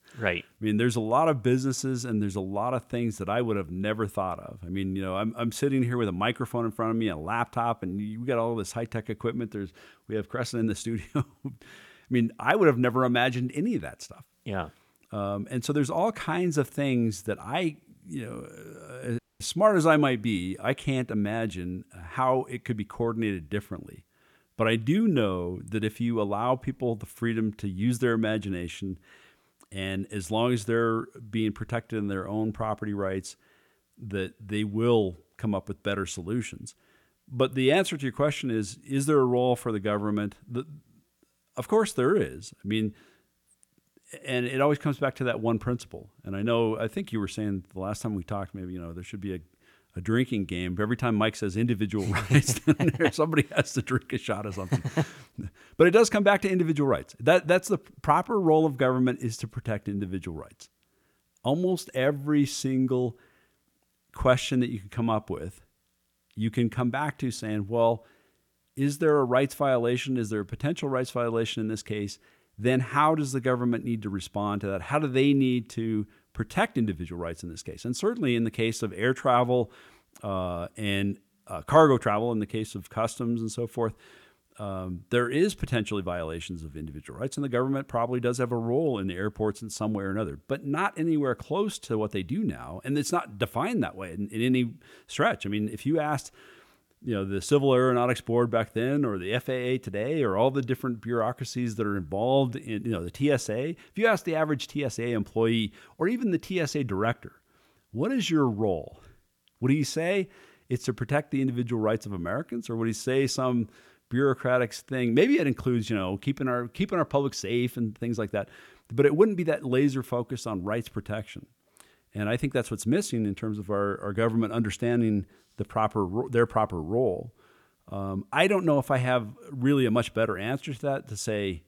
Right. I mean, there's a lot of businesses and there's a lot of things that I would have never thought of. I mean, you know, I'm, I'm sitting here with a microphone in front of me, a laptop, and you've got all this high tech equipment. There's, we have Crescent in the studio. I mean, I would have never imagined any of that stuff. Yeah. Um, and so there's all kinds of things that I, you know, uh, as, as smart as I might be, I can't imagine how it could be coordinated differently. But I do know that if you allow people the freedom to use their imagination, and as long as they're being protected in their own property rights, that they will come up with better solutions. But the answer to your question is, is there a role for the government? The, of course there is. I mean, and it always comes back to that one principle. And I know I think you were saying the last time we talked, maybe, you know, there should be a a drinking game. Every time Mike says "individual rights," then somebody has to drink a shot of something. But it does come back to individual rights. That—that's the proper role of government is to protect individual rights. Almost every single question that you can come up with, you can come back to saying, "Well, is there a rights violation? Is there a potential rights violation in this case?" Then, how does the government need to respond to that? How do they need to protect individual rights in this case? And certainly, in the case of air travel uh, and uh, cargo travel, in the case of customs and so forth, um, there is potentially violations of individual rights. And the government probably does have a role in the airports in some way or another, but not anywhere close to what they do now. And it's not defined that way in, in any stretch. I mean, if you asked, you know, the Civil Aeronautics Board back then, or the FAA today, or all the different bureaucracies that are involved in, you know, the TSA. If you ask the average TSA employee, or even the TSA director, what is your role? Would he say it's to protect the individual rights of Americans? Or would he say some bureaucratic thing? Maybe it includes, you know, keeping our, keeping our public safe and things like that. But it wouldn't be that laser focus on rights protection and i think that's what's missing in terms of our, our government understanding the proper, their proper role. Um, i don't know if i have really a much better answer to that to say